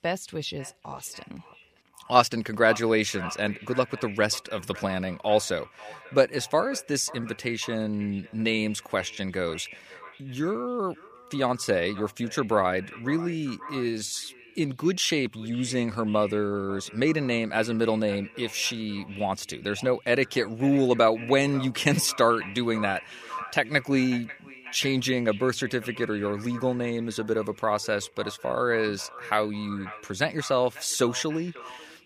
Best wishes, Austin. Austin, congratulations and good luck with the rest of the planning also. But as far as this invitation names question goes, your fiance, your future bride, really is in good shape using her mother's maiden name as a middle name if she wants to. There's no etiquette rule about when you can start doing that. Technically, changing a birth certificate or your legal name is a bit of a process, but as far as how you present yourself socially,